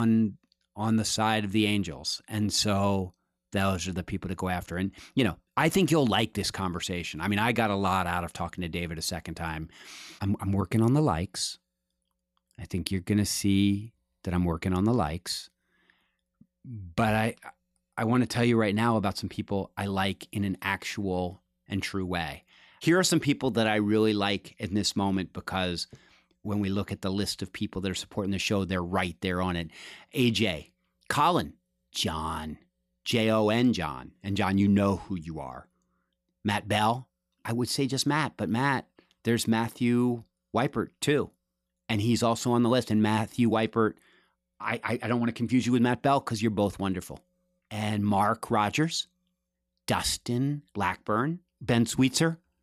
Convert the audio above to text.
on the side of the angels. And so, those are the people to go after, and you know I think you'll like this conversation. I mean, I got a lot out of talking to David a second time. I'm, I'm working on the likes. I think you're going to see that I'm working on the likes. But I, I want to tell you right now about some people I like in an actual and true way. Here are some people that I really like in this moment because when we look at the list of people that are supporting the show, they're right there on it. AJ, Colin, John. J O N John. And John, you know who you are. Matt Bell. I would say just Matt, but Matt, there's Matthew Weipert too. And he's also on the list. And Matthew Weipert, I, I, I don't want to confuse you with Matt Bell because you're both wonderful. And Mark Rogers, Dustin Blackburn, Ben Sweetser.